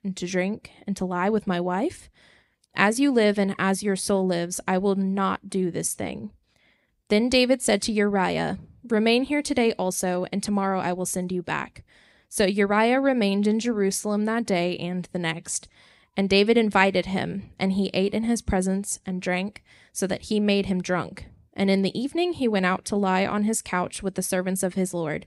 and to drink and to lie with my wife? As you live and as your soul lives, I will not do this thing. Then David said to Uriah, Remain here today also, and tomorrow I will send you back. So Uriah remained in Jerusalem that day and the next. And David invited him, and he ate in his presence and drank, so that he made him drunk. And in the evening he went out to lie on his couch with the servants of his Lord,